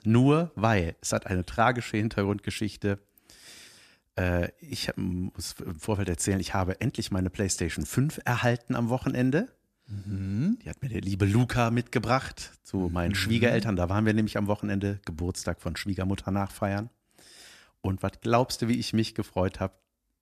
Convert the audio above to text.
nur, weil es hat eine tragische Hintergrundgeschichte. Äh, ich hab, muss im Vorfeld erzählen, ich habe endlich meine Playstation 5 erhalten am Wochenende. Mhm. Die hat mir der liebe Luca mitgebracht zu meinen mhm. Schwiegereltern. Da waren wir nämlich am Wochenende, Geburtstag von Schwiegermutter nachfeiern. Und was glaubst du, wie ich mich gefreut habe?